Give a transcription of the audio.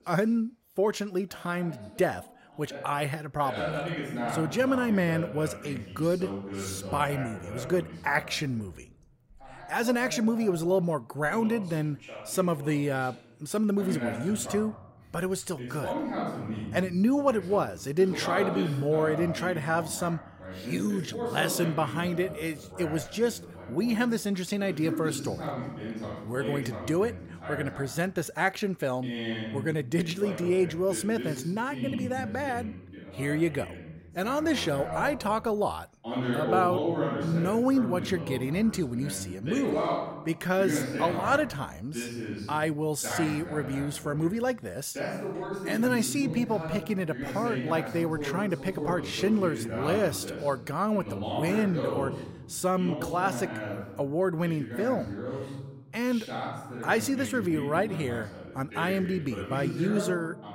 unfortunately timed death, which I had a problem with. So Gemini Man was a good spy movie, it was a good action movie. As an action movie, it was a little more grounded than some of the uh, some of the movies we're used to, but it was still good. And it knew what it was. It didn't try to be more. It didn't try to have some huge lesson behind it. It it was just we have this interesting idea for a story. We're going to do it. We're going to present this action film. We're going to digitally de-age Will Smith, and it's not going to be that bad. Here you go. And on this show, I talk a lot about knowing what you're getting into when you see a movie because a lot of times i will see reviews for a movie like this and then i see people picking it apart like they were trying to pick apart schindler's list or gone with the wind or some classic award-winning film and i see this review right here on imdb by user